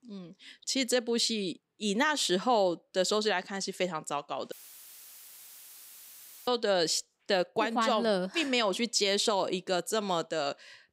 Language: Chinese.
，其实这部戏以那时候的收视来看是非常糟糕的候的的观众并没有去接受一个这么的